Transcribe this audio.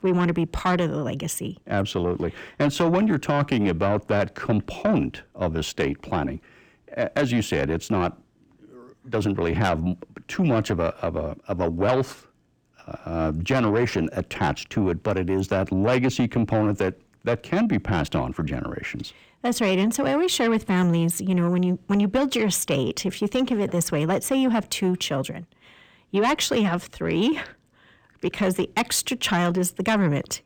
We want to be part of the legacy. Absolutely. And so when you're talking about that component of estate planning, as you said, it's not doesn't really have too much of a of a, of a wealth uh, generation attached to it, but it is that legacy component that that can be passed on for generations. That's right, and so I always share with families. You know, when you when you build your estate, if you think of it this way, let's say you have two children, you actually have three, because the extra child is the government,